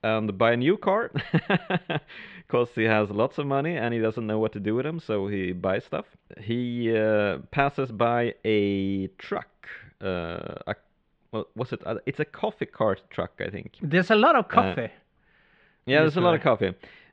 and buy a new car because he has lots of money and he doesn't know what to do with them, so he buys stuff. He uh, passes by a truck. Uh, a, what was it? It's a coffee cart truck, I think. There's a lot of coffee. Uh, yeah, there's a car. lot of